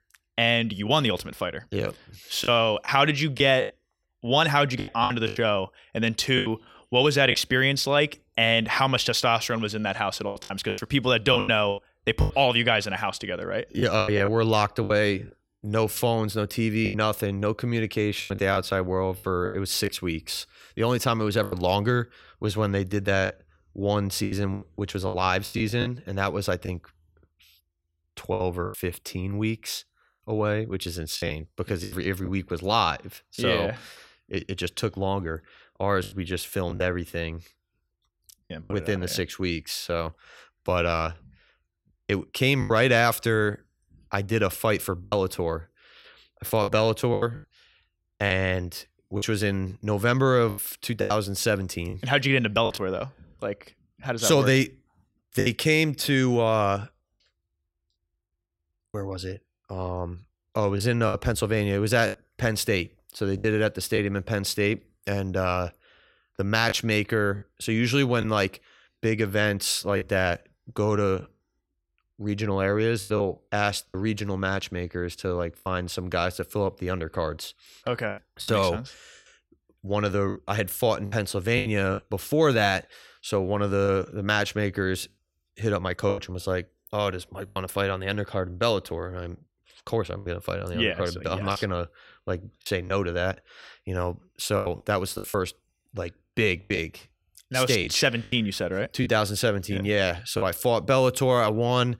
and you won the Ultimate Fighter. Yeah. So how did you get one? How did you get onto the show, and then two? What was that experience like and how much testosterone was in that house at all times because for people that don't know they put all of you guys in a house together right Yeah oh uh, yeah we're locked away no phones no TV nothing no communication with the outside world for it was 6 weeks the only time it was ever longer was when they did that one season which was a live season and that was i think 12 or 15 weeks away which is insane because every every week was live so yeah. it, it just took longer Ours, we just filmed everything, yeah, within out, the yeah. six weeks. So, but uh, it came right after I did a fight for Bellator. I fought Bellator, and which was in November of two thousand seventeen. And how did you get into Bellator though? Like, how does that so work? they they came to uh, where was it? Um, oh, it was in uh, Pennsylvania. It was at Penn State. So they did it at the stadium in Penn State. And uh the matchmaker, so usually when like big events like that go to regional areas, they'll ask the regional matchmakers to like find some guys to fill up the undercards. Okay. So one of the I had fought in Pennsylvania before that. So one of the the matchmakers hit up my coach and was like, Oh, does might wanna fight on the undercard in Bellator? And I'm course, I'm gonna fight on the. Yeah, other card. So, I'm yes. not gonna like say no to that, you know. So that was the first like big, big. That stage. was 2017. You said right? 2017. Yeah. yeah. So I fought Bellator. I won.